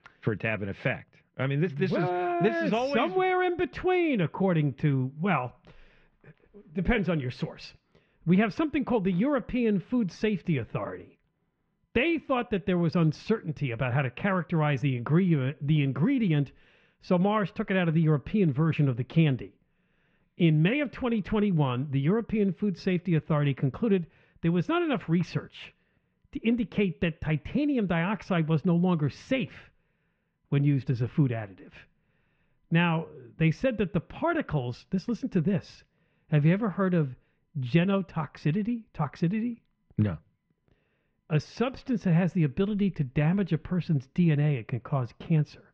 for it to have an effect i mean this, this well, is, this is always... somewhere in between according to well depends on your source we have something called the european food safety authority. they thought that there was uncertainty about how to characterize the ingredient. The ingredient so mars took it out of the european version of the candy. in may of 2021, the european food safety authority concluded there was not enough research to indicate that titanium dioxide was no longer safe when used as a food additive. now, they said that the particles, this, listen to this, have you ever heard of Genotoxicity, toxicity, no. A substance that has the ability to damage a person's DNA. It can cause cancer,